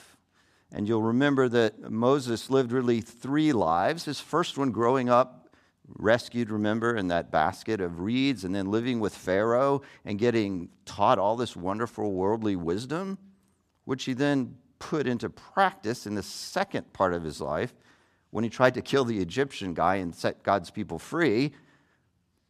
And you'll remember that Moses lived really three lives. His first one growing up, rescued, remember, in that basket of reeds, and then living with Pharaoh and getting taught all this wonderful worldly wisdom, which he then put into practice in the second part of his life when he tried to kill the Egyptian guy and set God's people free,